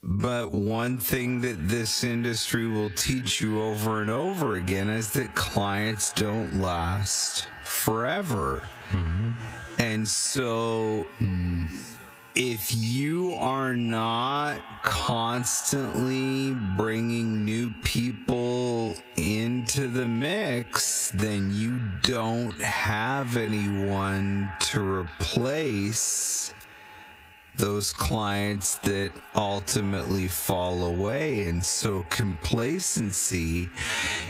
But one thing that this industry will teach you over and over again is that clients don't last forever, mm-hmm. and so. Mm. If you are not constantly bringing new people into the mix, then you don't have anyone to replace those clients that ultimately fall away. And so complacency